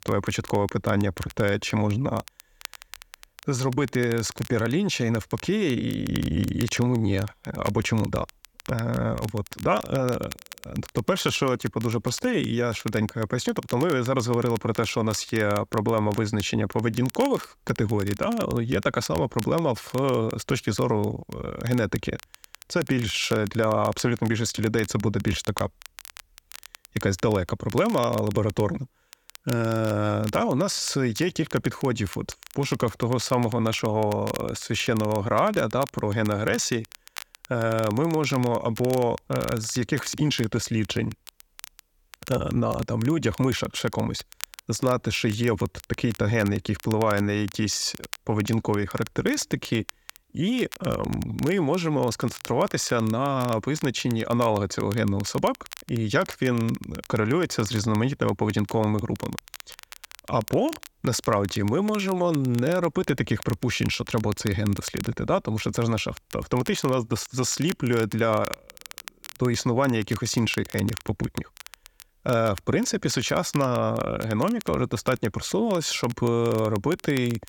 твоє початкове питання про те, чи можна зробити з купіра лінча, і навпаки, і чому ні? Або чому да. Вот, да. Тобто, перше, що типу, дуже просте, і я швиденько поясню. Тобто, ми зараз говорили про те, що у нас є проблема визначення поведінкових категорій, да? є така сама проблема в, з точки зору генетики. Це для абсолютно більшості людей це буде більш така якась далека проблема лабораторна. Е, да, у нас є кілька підходів от, в пошуках того самого нашого священного граля да, про генагресі. Ми можемо, або з якихось інших досліджень на там, людях, мишах, чи комусь, знати, що є такий то ген, який впливає на якісь поведінкові характеристики, і ми можемо сконцентруватися на визначенні аналога цього гену у собак і як він корелюється з різноманітними поведінковими групами або. Насправді, ми можемо не робити таких припущень, що треба цей ген дослідити, да? тому що це ж наша автоматично нас засліплює для до існування якихось інших генів попутніх. В принципі, сучасна геноміка вже достатньо просунулася, щоб робити